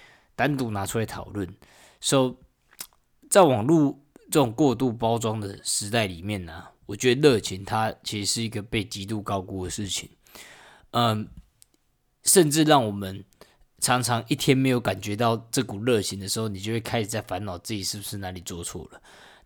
单独拿出来讨论。所以，在网络这种过度包装的时代里面呢？我觉得热情它其实是一个被极度高估的事情，嗯，甚至让我们常常一天没有感觉到这股热情的时候，你就会开始在烦恼自己是不是哪里做错